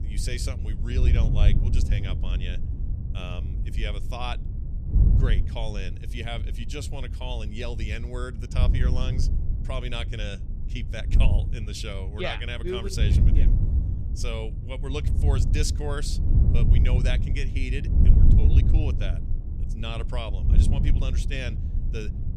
you say something we really don't like, we'll just hang up on you um if you have a thought, great call in if you have if you just want to call and yell the n word at the top of your lungs, probably not gonna keep that call in the show. We're yeah. not gonna have a conversation with you yeah. so what we're looking for is discourse, but we know that can get heated, and we're totally cool with that that's not a problem. I just want people to understand the